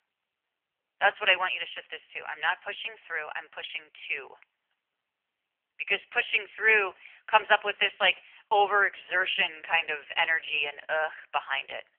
That's what I want you to shift this to. I'm not pushing through, I'm pushing to. Because pushing through comes up with this like overexertion kind of energy and ugh behind it.